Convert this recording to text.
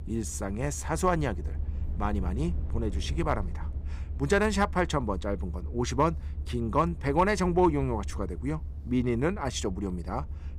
일상의 사소한 이야기들 많이 많이 보내주시기 바랍니다. 문자는 샵 8,000번, 짧은 건 50원, 긴건 100원의 정보 용료가 추가되고요. 미니는 아시죠? 무료입니다.